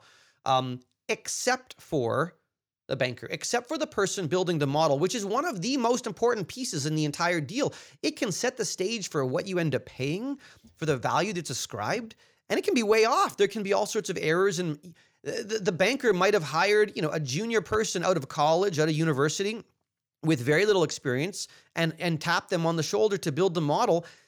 Um, except for the banker except for the person building the model which is one of the most important pieces in the entire deal it can set the stage for what you end up paying for the value that's ascribed and it can be way off there can be all sorts of errors and the, the banker might have hired you know a junior person out of college out of university with very little experience and and tapped them on the shoulder to build the model